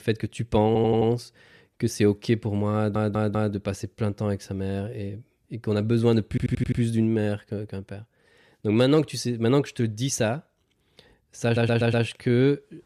fait que tu penses que c'est OK pour moi de passer plein de temps avec sa mère et, et qu'on a besoin de plus d'une mère qu'un père. Donc maintenant que, tu sais, maintenant que je te dis ça... Sache que euh,